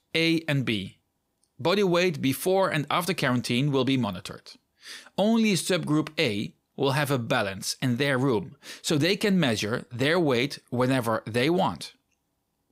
A and B. Body weight before and after quarantine will be monitored. Only subgroup A will have a balance in their room, so they can measure their weight whenever they want.